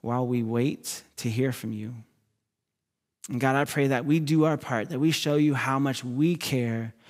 while we wait to hear from you. And God, I pray that we do our part, that we show you how much we care